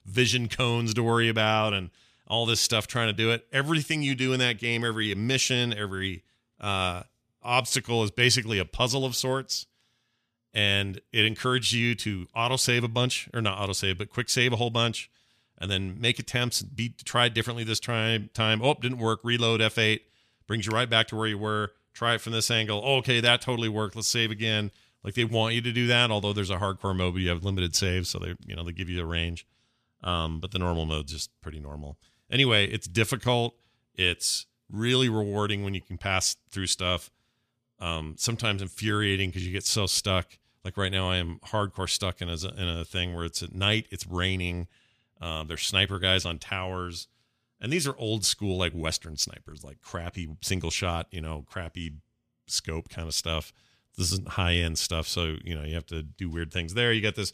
vision cones to worry about and all this stuff trying to do it everything you do in that game every mission every uh obstacle is basically a puzzle of sorts and it encourages you to auto save a bunch or not auto save but quick save a whole bunch and then make attempts be try differently this time time oh didn't work reload f8 brings you right back to where you were try it from this angle oh, okay that totally worked let's save again like they want you to do that although there's a hardcore mode but you have limited saves so they you know they give you a range um, but the normal mode's just pretty normal anyway it's difficult it's really rewarding when you can pass through stuff um, sometimes infuriating because you get so stuck like right now i am hardcore stuck in a, in a thing where it's at night it's raining uh, there's sniper guys on towers and these are old school like western snipers like crappy single shot you know crappy scope kind of stuff this isn't high end stuff so you know you have to do weird things there you got this